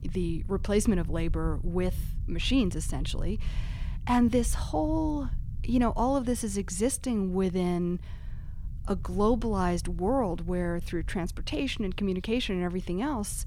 the replacement of labor with machines, essentially. And this whole, you know, all of this is existing within. A globalized world where through transportation and communication and everything else,